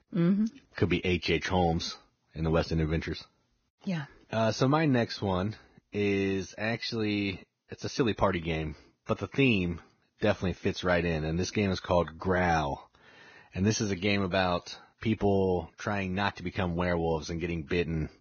Could be H.H. Holmes in the West End Adventures. Yeah. Uh, so my next one is actually, it's a silly party game, but the theme definitely fits right in. And this game is called Growl. And this is a game about people trying not to become werewolves and getting bitten